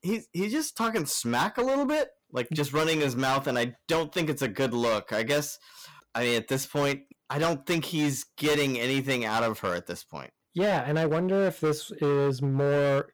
he's just talking smack a little bit like just running his mouth, and I don't think it's a good look. I guess, I mean, at this point, I don't think he's getting anything out of her at this point. Yeah, and I wonder if this is more